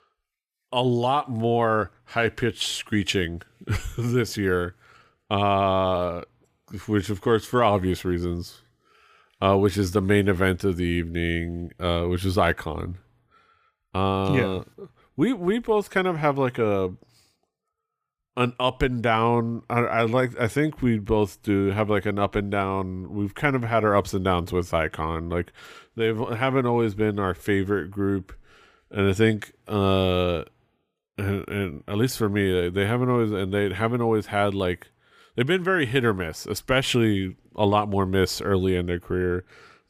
a lot more high-pitched screeching this year uh which of course for obvious reasons uh which is the main event of the evening uh which is icon uh, Yeah, we we both kind of have like a an up and down. I, I like. I think we both do have like an up and down. We've kind of had our ups and downs with Icon. Like they've haven't always been our favorite group, and I think, uh and, and at least for me, they, they haven't always and they haven't always had like they've been very hit or miss. Especially a lot more miss early in their career,